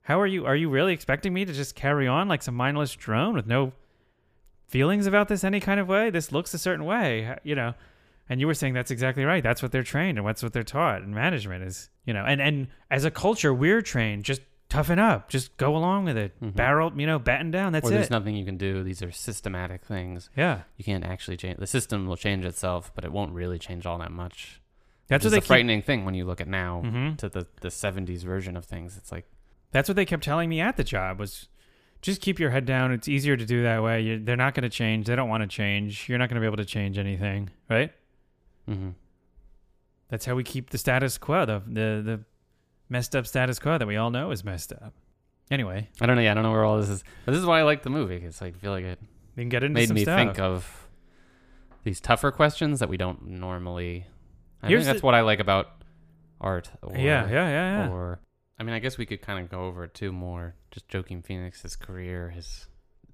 how are you are you really expecting me to just carry on like some mindless drone with no Feelings about this any kind of way? This looks a certain way, you know. And you were saying that's exactly right. That's what they're trained, and what's what they're taught. And management is, you know, and and as a culture, we're trained just toughen up, just go along with it, mm-hmm. barrel, you know, batten down. That's or it. There's nothing you can do. These are systematic things. Yeah, you can't actually change. The system will change itself, but it won't really change all that much. That's what a keep... frightening thing when you look at now mm-hmm. to the, the '70s version of things. It's like that's what they kept telling me at the job was. Just keep your head down. It's easier to do that way. You're, they're not going to change. They don't want to change. You're not going to be able to change anything. Right? Mm-hmm. That's how we keep the status quo, the, the the messed up status quo that we all know is messed up. Anyway. I don't know. Yeah. I don't know where all this is. This is why I like the movie. It's like, I feel like it you can get into made some me stuff. think of these tougher questions that we don't normally. I Here's think that's the, what I like about art. Or, yeah. Yeah. Yeah. Yeah. Or, I mean, I guess we could kind of go over it too more. Just joking Phoenix's his career, his,